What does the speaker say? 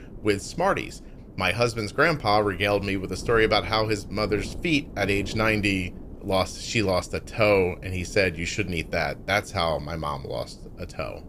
with Smarties. My husband's grandpa regaled me with a story about how his mother's feet at age 90 lost she lost a toe and he said you shouldn't eat that that's how my mom lost a toe.